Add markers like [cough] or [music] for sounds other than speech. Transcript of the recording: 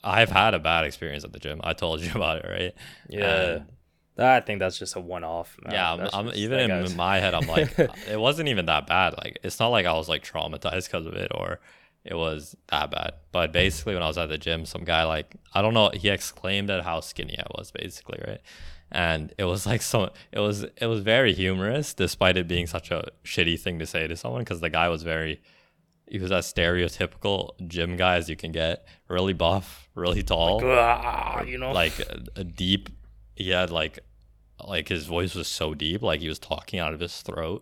I've had a bad experience at the gym. I told you about it, right? Yeah. And, I think that's just a one off. Yeah. I'm, I'm, even like in was... my head, I'm like, [laughs] it wasn't even that bad. Like, it's not like I was like traumatized because of it or it was that bad. But basically, when I was at the gym, some guy, like, I don't know, he exclaimed at how skinny I was, basically, right? And it was like so. It was it was very humorous, despite it being such a shitty thing to say to someone. Because the guy was very, he was that stereotypical gym guy as you can get, really buff, really tall. You know, like, like a, a deep. He had like, like his voice was so deep, like he was talking out of his throat,